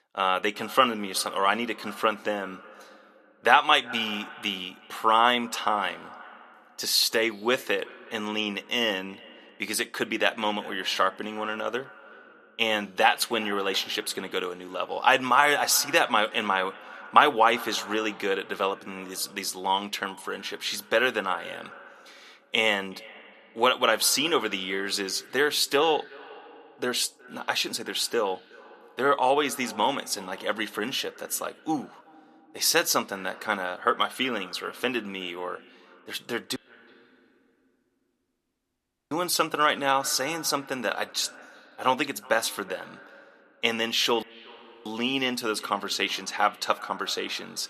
Uh, they confronted me or something, or I need to confront them. That might be the prime time to stay with it and lean in because it could be that moment where you're sharpening one another. And that's when your relationship's going to go to a new level. I admire, I see that my in my. My wife is really good at developing these these long-term friendships. She's better than I am. And what what I've seen over the years is there's are still there's no, I shouldn't say there's still. There are always these moments in like every friendship that's like, ooh, they said something that kind of hurt my feelings or offended me or they're they're doing something right now saying something that I just I don't think it's best for them. And then she'll lean into those conversations, have tough conversations,